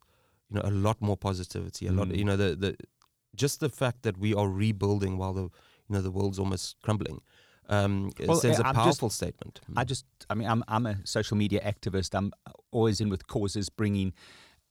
you know a lot more positivity a mm. lot you know the the just the fact that we are rebuilding while the Know, the world's almost crumbling um, well, it's a powerful just, statement i just i mean I'm, I'm a social media activist i'm always in with causes bringing